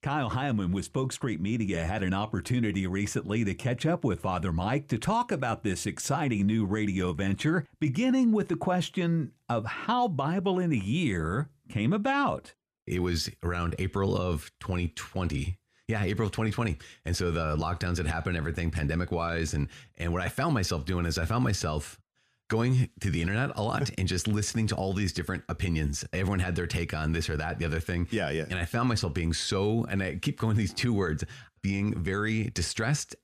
Kyle Hyman with Spoke Street Media had an opportunity recently to catch up with Father Mike to talk about this exciting new radio venture, beginning with the question of how Bible in a year came about. It was around April of 2020. Yeah, April twenty twenty. And so the lockdowns had happened, everything pandemic wise. And and what I found myself doing is I found myself going to the internet a lot and just listening to all these different opinions. Everyone had their take on this or that, the other thing. Yeah, yeah. And I found myself being so and I keep going these two words, being very distressed